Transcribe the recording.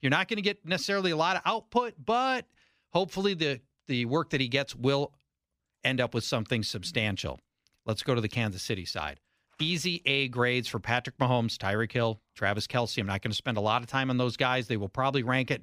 you're not going to get necessarily a lot of output but hopefully the the work that he gets will end up with something substantial let's go to the Kansas City side Easy A grades for Patrick Mahomes, Tyreek Hill, Travis Kelsey. I'm not going to spend a lot of time on those guys. They will probably rank at